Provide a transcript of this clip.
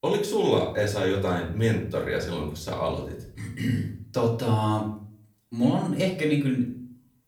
Oliko sulla, Esa, jotain mentoria silloin, kun sä aloitit? Tota, mulla on ehkä niin kuin